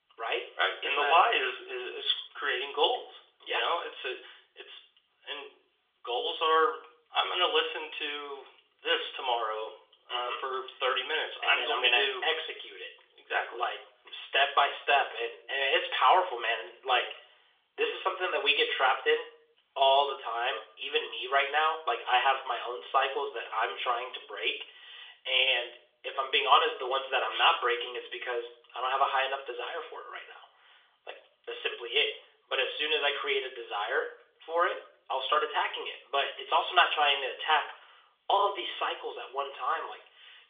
right right Isn't and the that... why is, is is creating goals yeah. you know it's a, it's and goals are i'm going to listen to this tomorrow uh, mm-hmm. for 30 minutes and i'm then going I'm gonna to gonna do... execute it Exactly. Like step by step. And, and it's powerful, man. Like, this is something that we get trapped in all the time. Even me right now. Like, I have my own cycles that I'm trying to break. And if I'm being honest, the ones that I'm not breaking is because I don't have a high enough desire for it right now. Like, that's simply it. But as soon as I create a desire for it, I'll start attacking it. But it's also not trying to attack all these cycles at one time like